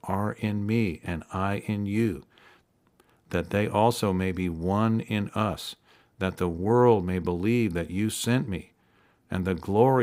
are in me and I in you, that they also may be one in us, that the world may believe that you sent me, and the